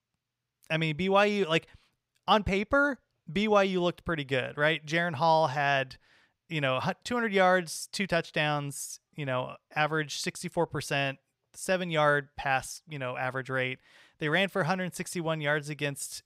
um, I mean BYU like on paper byu looked pretty good right Jaron hall had you know 200 yards two touchdowns you know average 64% seven yard pass you know average rate they ran for 161 yards against